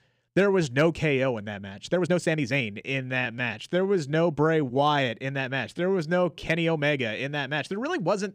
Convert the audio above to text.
There was no KO in that match. There was no Sami Zayn in that match. There was no Bray Wyatt in that match. There was no Kenny Omega in that match. There really wasn't